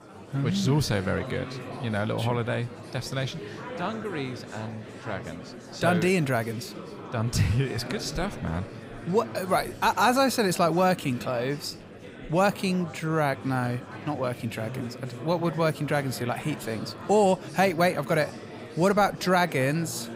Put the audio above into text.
which is also very good. You know, a little sure. holiday destination. Dungarees and Dragons. So, Dundee and Dragons. Dundee. It's good stuff, man. What, right as I said it's like working clothes working drag no not working dragons d- what would working dragons do like heat things or hey wait I've got it what about dragons